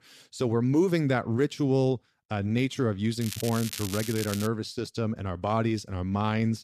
So we're moving that ritual uh, nature of using porn to regulate our nervous system and our bodies and our minds.